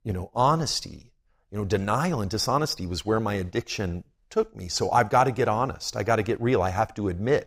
you know, honesty, you know, denial and dishonesty was where my addiction took me. So I've got to get honest. I've got to get real. I have to